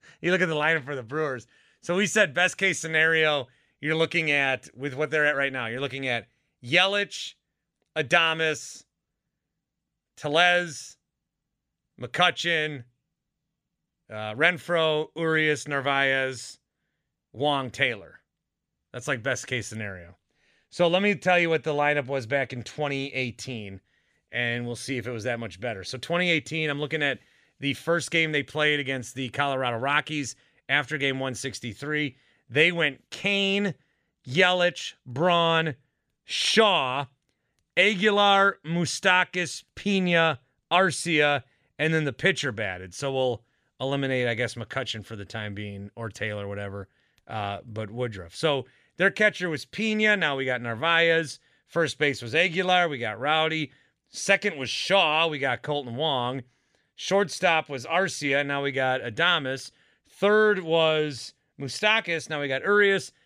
you look at the lineup for the Brewers. So we said best case scenario, you're looking at with what they're at right now. You're looking at Yelich, Adamas, Teles, McCutcheon uh, Renfro, Urias, Narvaez, Wong, Taylor. That's like best case scenario. So let me tell you what the lineup was back in 2018, and we'll see if it was that much better. So 2018, I'm looking at the first game they played against the Colorado Rockies after game 163. They went Kane, Yelich, Braun, Shaw, Aguilar, Mustakas, Pena, Arcia, and then the pitcher batted. So we'll. Eliminate, I guess, McCutcheon for the time being or Taylor, whatever, uh, but Woodruff. So their catcher was Pena. Now we got Narvaez. First base was Aguilar. We got Rowdy. Second was Shaw. We got Colton Wong. Shortstop was Arcia. Now we got Adamas. Third was Moustakis. Now we got Urias.